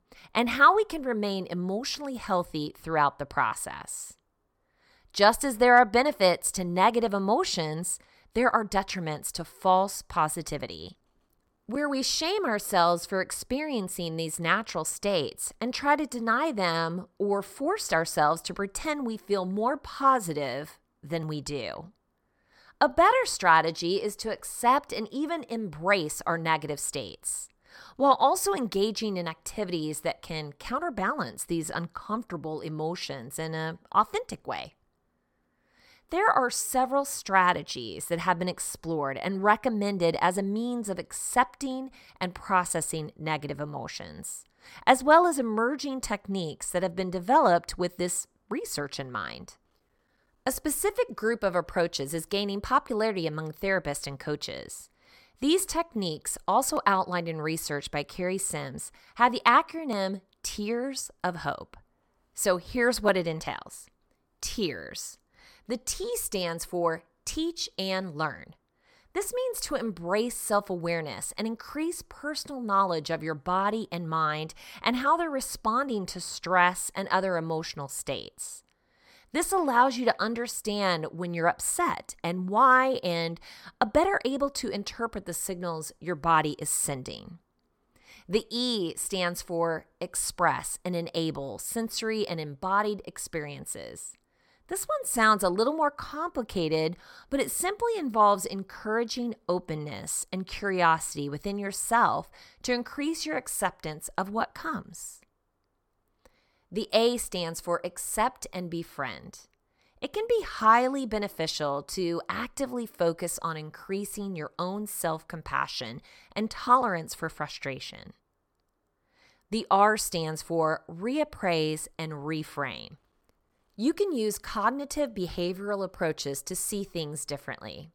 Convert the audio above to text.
and how we can remain emotionally healthy throughout the process. Just as there are benefits to negative emotions, there are detriments to false positivity, where we shame ourselves for experiencing these natural states and try to deny them or force ourselves to pretend we feel more positive than we do. A better strategy is to accept and even embrace our negative states, while also engaging in activities that can counterbalance these uncomfortable emotions in an authentic way. There are several strategies that have been explored and recommended as a means of accepting and processing negative emotions, as well as emerging techniques that have been developed with this research in mind. A specific group of approaches is gaining popularity among therapists and coaches. These techniques, also outlined in research by Carrie Sims, have the acronym Tears of Hope. So here's what it entails Tears. The T stands for Teach and Learn. This means to embrace self awareness and increase personal knowledge of your body and mind and how they're responding to stress and other emotional states. This allows you to understand when you're upset and why and a better able to interpret the signals your body is sending. The E stands for express and enable sensory and embodied experiences. This one sounds a little more complicated, but it simply involves encouraging openness and curiosity within yourself to increase your acceptance of what comes. The A stands for accept and befriend. It can be highly beneficial to actively focus on increasing your own self compassion and tolerance for frustration. The R stands for reappraise and reframe. You can use cognitive behavioral approaches to see things differently.